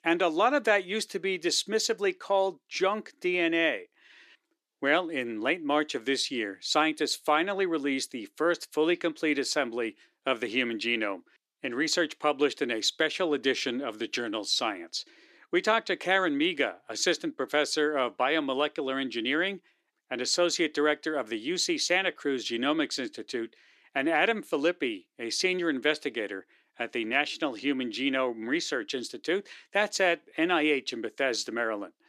And a lot of that used to be dismissively called junk DNA. Well, in late March of this year, scientists finally released the first fully complete assembly of the human genome in research published in a special edition of the journal Science. We talked to Karen Mega, assistant professor of biomolecular engineering and associate director of the UC Santa Cruz Genomics Institute, and Adam Filippi, a senior investigator at the National Human Genome Research Institute, that's at NIH in Bethesda, Maryland.